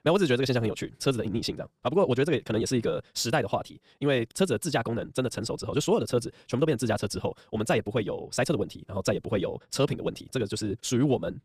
没有，我只是觉得这个现象很有趣，车子的隐匿性这样。啊，不过我觉得这个可能也是一个时代的话题，因为车子的自驾功能真的成熟之后，就所有的车子全部都变成自家车之后，我们再也不会有塞车的问题，然后再也不会有车品的问题。这个就是属于我们